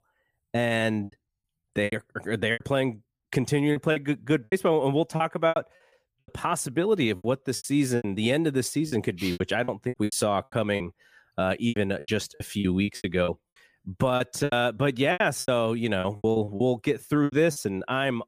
and they are they are playing continuing to play good good baseball, and we'll talk about the possibility of what the season, the end of the season, could be, which I don't think we saw coming uh, even just a few weeks ago but uh but yeah so you know we'll we'll get through this and i'm